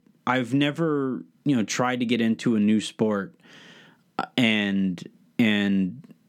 I've never you know tried to get into a new sport and and